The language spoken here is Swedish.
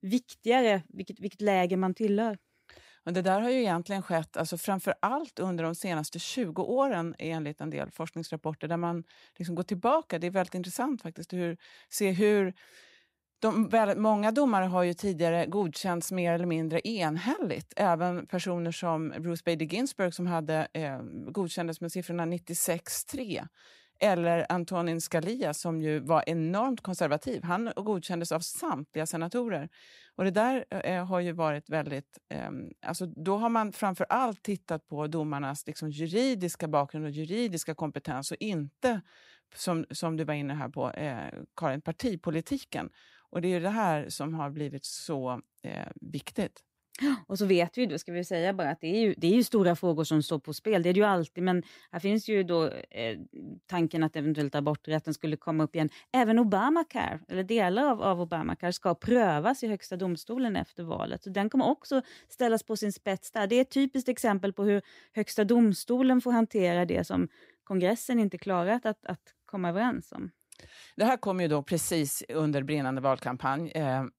viktigare vilket, vilket läge man tillhör. Och det där har ju egentligen skett alltså framför allt under de senaste 20 åren, enligt en del forskningsrapporter. Där man liksom går tillbaka, det är väldigt intressant faktiskt, att se hur de, många domare har ju tidigare godkänts mer eller mindre enhälligt. Även personer som Ruth Bader Ginsburg, som hade, eh, godkändes med siffrorna 96–3. Eller Antonin Scalia som ju var enormt konservativ. Han godkändes av samtliga senatorer. Och det där eh, har ju varit väldigt... Eh, alltså då har man framför allt tittat på domarnas liksom, juridiska bakgrund och juridiska kompetens, och inte, som, som du var inne här på, eh, Karin, partipolitiken. Och Det är ju det här som har blivit så eh, viktigt. och så vet vi ju då, ska vi säga bara, att det är, ju, det är ju stora frågor, som står på spel, det är det ju alltid, men här finns ju då eh, tanken, att eventuellt aborträtten skulle komma upp igen. Även Obamacare, eller delar av, av Obamacare, ska prövas i Högsta domstolen efter valet. Så den kommer också ställas på sin spets där. Det är ett typiskt exempel på hur Högsta domstolen får hantera det, som kongressen inte klarat att, att komma överens om. Det här kommer ju då precis under brinnande valkampanj, eh,